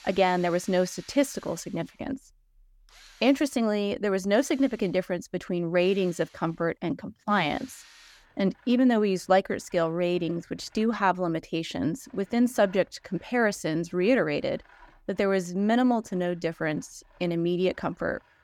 again, there was no statistical significance. Interestingly, there was no significant difference between ratings of comfort and compliance. And even though we use Likert scale ratings, which do have limitations, within subject comparisons reiterated that there was minimal to no difference in immediate comfort